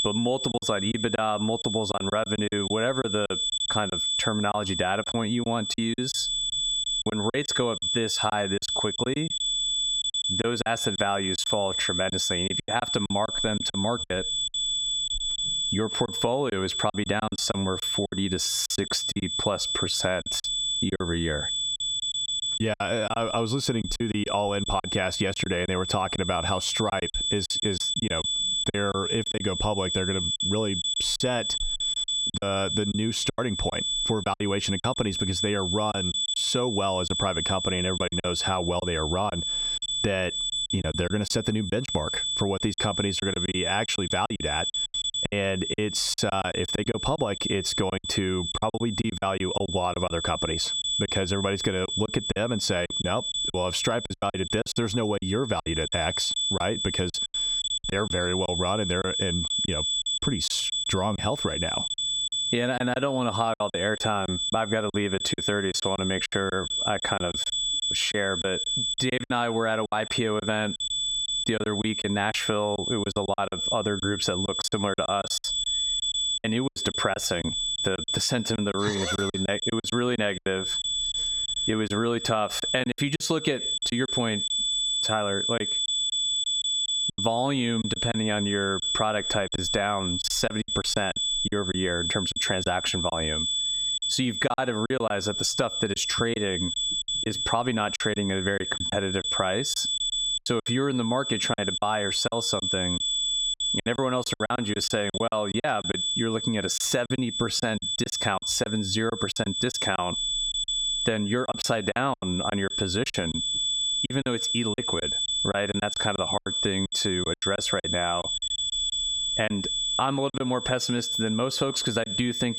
But multiples on EBITDA, multiples on revenue, whatever the kind of terminology data point you want to use, when rates go up this high this quickly, those asset values fall tremendously. And if you have to mark them to market, your portfolio is probably down somewhere 40 to 60 plus percent year over year. Yeah, I, I was listening to the All In podcast yesterday, and they were talking about how Stripe is is you know, they if they go public, they're gonna really set the the new starting point for valuation of companies because they are run so well as a private company, and everybody knows how well they are run, that you know they're gonna set the new benchmark for what these companies are gonna be actually valued at, and it's uh, if they go public, it's going to probably devalue a lot of other companies. Because everybody's going to look at them and say, "Nope." Well, if Stripe is valued at this, there's no way you're valued at X, right? Because they're very well run and they're in you know pretty strong health right now. Yeah, and I don't want to hog all the airtime. I've got to leave at two thirty, so I want to make sure I kind of share. But Dave and I were at a YPO event the other week in Nashville. It was a lot of other groups that looked similar to us, and it was depressing. the The sentiment in the room was really ne- it was really negative it was really tough and if you just look at to your point tyler like volume depending on your product type is down 70% year over year in terms of transaction volume so you've got to realize that the stuff that is trading is probably not trading at a very competitive price so if you're in the market trying to buy or sell something and everyone else around you is saying well yeah but you're looking at a 70% discount 70% discount then you're upside down on your position even though it's illiquid right and that's kind of the hard thing to address right now and i'm a little bit more pessimistic than most folks cuz i do think